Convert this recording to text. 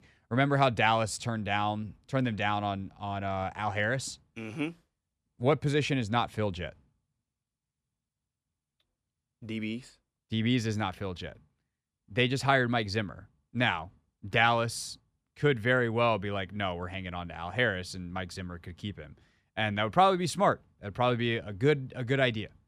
remember how Dallas turned down, turned them down on on uh, Al Harris. Mm-hmm. What position is not filled yet? DBs. DBs is not filled yet. They just hired Mike Zimmer. Now Dallas could very well be like, no, we're hanging on to Al Harris and Mike Zimmer could keep him. And that would probably be smart. That'd probably be a good, a good idea.